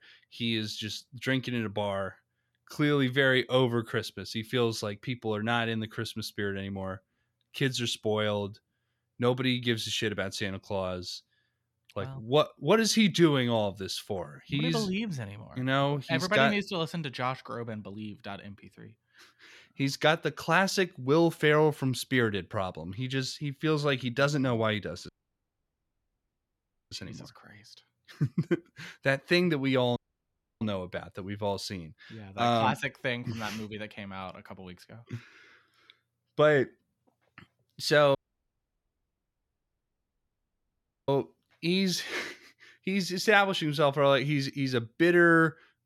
He is just drinking in a bar, clearly very over Christmas. He feels like people are not in the Christmas spirit anymore. Kids are spoiled. Nobody gives a shit about Santa Claus like wow. what what is he doing all of this for he believes anymore you know everybody got, needs to listen to josh groban believe.mp3 he's got the classic will Farrell from spirited problem he just he feels like he doesn't know why he does this Jesus anymore Christ. that thing that we all know about that we've all seen yeah that um, classic thing from that movie that came out a couple weeks ago but so he's he's establishing himself for like he's he's a bitter